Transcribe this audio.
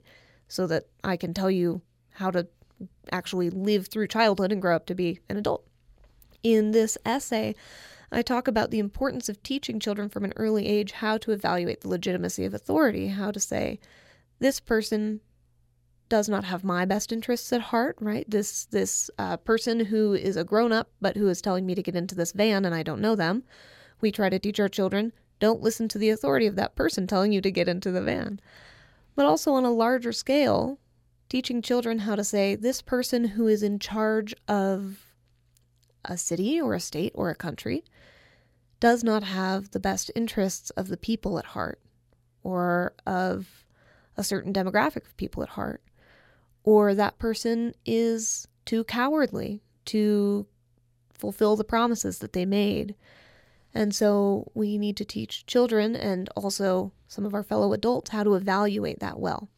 So that I can tell you how to actually live through childhood and grow up to be an adult. In this essay, I talk about the importance of teaching children from an early age how to evaluate the legitimacy of authority, how to say this person does not have my best interests at heart. Right? This this uh, person who is a grown up, but who is telling me to get into this van, and I don't know them. We try to teach our children don't listen to the authority of that person telling you to get into the van. But also on a larger scale, teaching children how to say this person who is in charge of a city or a state or a country does not have the best interests of the people at heart or of a certain demographic of people at heart, or that person is too cowardly to fulfill the promises that they made. And so, we need to teach children and also some of our fellow adults how to evaluate that well.